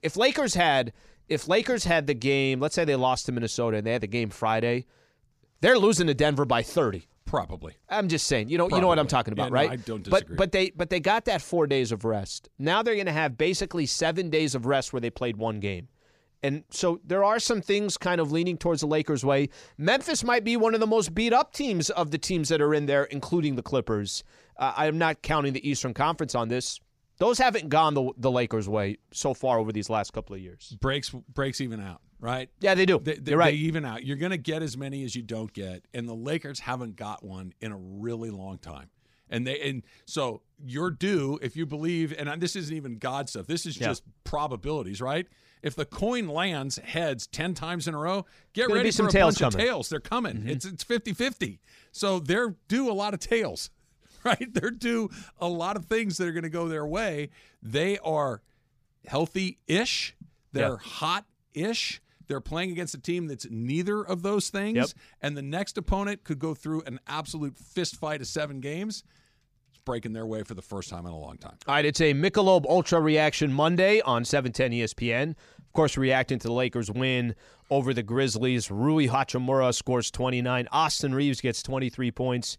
if Lakers had if Lakers had the game, let's say they lost to Minnesota and they had the game Friday, they're losing to Denver by thirty. Probably. I'm just saying, you know, Probably. you know what I'm talking about, yeah, right? No, I don't disagree. But, but they, but they got that four days of rest. Now they're going to have basically seven days of rest where they played one game, and so there are some things kind of leaning towards the Lakers' way. Memphis might be one of the most beat up teams of the teams that are in there, including the Clippers. Uh, I am not counting the Eastern Conference on this. Those haven't gone the, the Lakers' way so far over these last couple of years. Breaks breaks even out, right? Yeah, they do. They, they, right. they even out. You're going to get as many as you don't get, and the Lakers haven't got one in a really long time. And they and so you're due if you believe. And this isn't even God stuff. This is yeah. just probabilities, right? If the coin lands heads ten times in a row, get ready be for some a tails bunch coming. of tails. They're coming. Mm-hmm. It's, it's 50-50. So they're due a lot of tails. Right? They're doing a lot of things that are going to go their way. They are healthy ish. They're yeah. hot ish. They're playing against a team that's neither of those things. Yep. And the next opponent could go through an absolute fist fight of seven games. It's breaking their way for the first time in a long time. All right. It's a Michelob Ultra reaction Monday on 710 ESPN. Of course, reacting to the Lakers' win over the Grizzlies. Rui Hachimura scores 29, Austin Reeves gets 23 points.